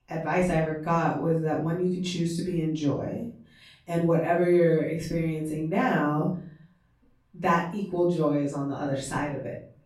advice i ever got was that one you can choose to be in joy and whatever you're experiencing now that equal joy is on the other side of it